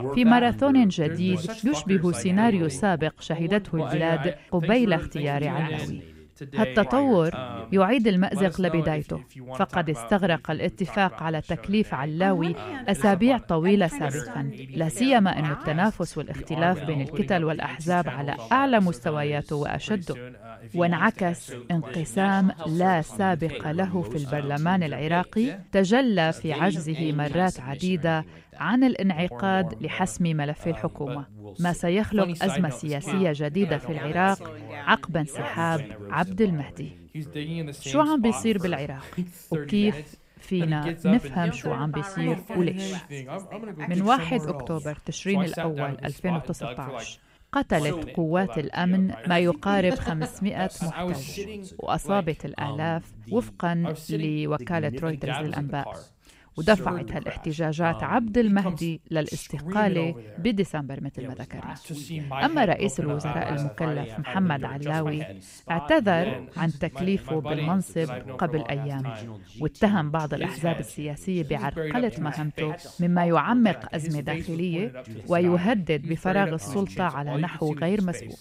في ماراثون جديد يشبه سيناريو سابق شهدته البلاد قبيل اختيار علاوي هالتطور يعيد المازق لبدايته فقد استغرق الاتفاق على تكليف علاوي اسابيع طويله سابقا لا سيما ان التنافس والاختلاف بين الكتل والاحزاب على اعلى مستوياته واشده وانعكس انقسام لا سابق له في البرلمان العراقي تجلى في عجزه مرات عديده عن الانعقاد لحسم ملف الحكومه ما سيخلق ازمه سياسيه جديده في العراق عقب انسحاب عبد المهدي شو عم بيصير بالعراق؟ وكيف فينا نفهم شو عم بيصير وليش؟ من 1 اكتوبر/تشرين الاول 2019 قتلت قوات الامن ما يقارب 500 محتج واصابت الالاف وفقا لوكاله رويترز للانباء ودفعت هالاحتجاجات عبد المهدي للاستقاله بديسمبر مثل ما ذكرنا. اما رئيس الوزراء المكلف محمد علاوي اعتذر عن تكليفه بالمنصب قبل ايام واتهم بعض الاحزاب السياسيه بعرقله مهمته مما يعمق ازمه داخليه ويهدد بفراغ السلطه على نحو غير